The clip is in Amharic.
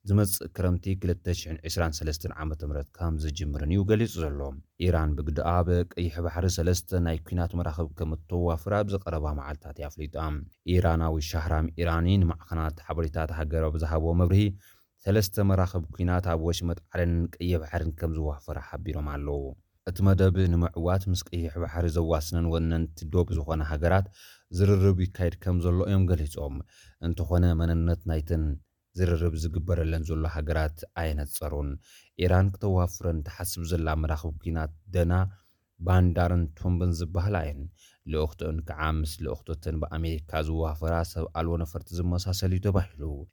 ዝመፅእ ክረምቲ 223 ዓ ም ከም ዝጅምርን እዩ ገሊጹ ዘሎ ኢራን ብግድኣ ብቀይሕ ባሕሪ ሰለስተ ናይ ኩናት መራኽብ ከም እተዋፍራ ብዝቀረባ መዓልታት እዩ ኢራናዊ ሻህራም ኢራኒ ንማዕኸናት ሓበሬታት ሃገራ ብዝሃቦ መብርሂ ሰለስተ መራክብ ኩናት ኣብ ወሽመት ዓለን ቀይ ባሕርን ከም ዝዋፍራ ሓቢሮም ኣለዉ እቲ መደብ ንምዕዋት ምስ ቀይሕ ባሕሪ ዘዋስነን ወነን ትዶብ ዝኾነ ሃገራት ዝርርብ ይካየድ ከም ዘሎ እዮም ገሊፆም እንተኾነ መንነት ናይትን ዝርርብ ዝግበረለን ዘሎ ሃገራት ኣይነፀሩን ኢራን ክተዋፍረን ተሓስብ ዘላ መራኽቢ ኩናት ደና ባንዳርን ቶምብን ዝበሃል ኣየን ልእኽትን ከዓ ምስ ልእኽትትን ብኣሜሪካ ዝዋፈራ ሰብ ኣልዎ ነፈርቲ እዩ ተባሂሉ